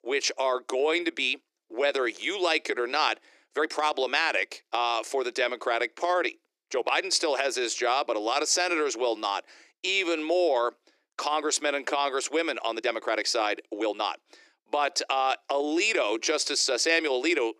which are going to be whether you like it or not, very problematic uh, for the Democratic Party. Joe Biden still has his job, but a lot of senators will not. Even more. Congressmen and Congresswomen on the Democratic side will not. But uh, Alito, Justice uh, Samuel Alito,